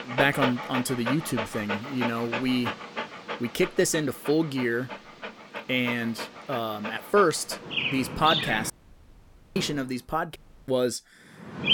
back on, onto the youtube thing you know we we kicked this into full gear and um, at first these podcasts origination of these podcasts was